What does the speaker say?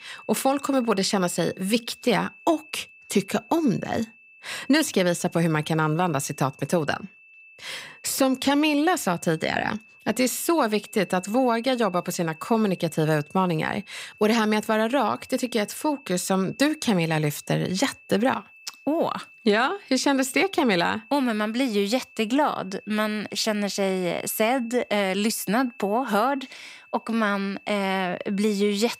och folk kommer både känna sig viktiga och tycka om dig. Nu ska jag visa på hur man kan använda citatmetoden. Som Camilla sa tidigare, att det är så viktigt att våga jobba på sina kommunikativa utmaningar. Och det här med att vara rak, det tycker jag är ett fokus som du, Camilla, lyfter jättebra. Oh. Ja, Hur kändes det, Camilla? Oh, men Man blir ju jätteglad. Man känner sig sedd, eh, lyssnad på, hörd. Och man eh, blir ju